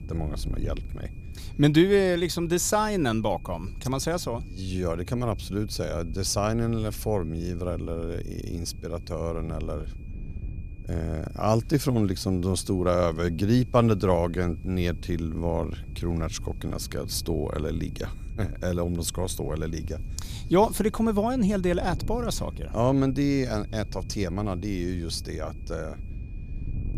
som har hjälpt mig. Men du är liksom designen bakom, kan man säga så? Ja det kan man absolut säga. Designen eller formgivaren eller inspiratören eller allt ifrån liksom de stora övergripande dragen ner till var kronärtskockorna ska stå eller ligga. Eller om de ska stå eller ligga. Ja, för det kommer vara en hel del ätbara saker. Ja, men det är en, ett av temana. Det är just det att eh,